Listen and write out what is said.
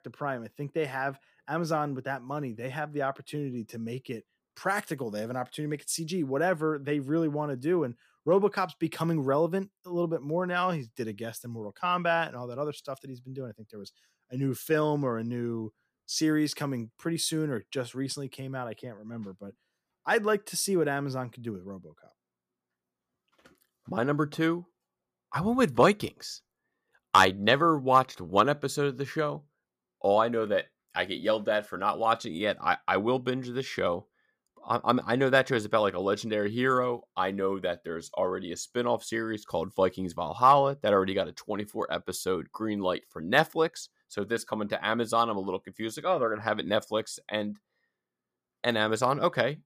to prime, I think they have Amazon with that money. They have the opportunity to make it practical. They have an opportunity to make it CG, whatever they really want to do, and. Robocop's becoming relevant a little bit more now. He's did a guest in Mortal Kombat and all that other stuff that he's been doing. I think there was a new film or a new series coming pretty soon or just recently came out. I can't remember. But I'd like to see what Amazon could do with Robocop. My number two, I went with Vikings. I never watched one episode of the show. Oh, I know that I get yelled at for not watching it yet. I, I will binge the show. I'm, i know that show is about like a legendary hero i know that there's already a spin-off series called vikings valhalla that already got a 24 episode green light for netflix so this coming to amazon i'm a little confused like oh they're going to have it netflix and and amazon okay